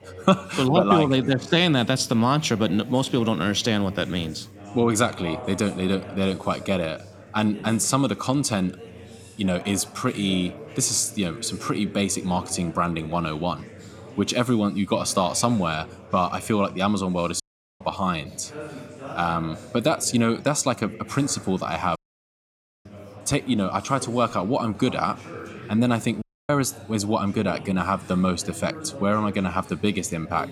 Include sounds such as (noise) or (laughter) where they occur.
but (laughs) but like, people, they, they're saying that that's the mantra but n- most people don't understand what that means well exactly they don't they don't they don't quite get it and and some of the content you know is pretty this is you know some pretty basic marketing branding 101. Which everyone, you've got to start somewhere. But I feel like the Amazon world is behind. Um, but that's, you know, that's like a, a principle that I have, take, you know, I try to work out what I'm good at. And then I think, well, where is, is what I'm good at going to have the most effect? Where am I going to have the biggest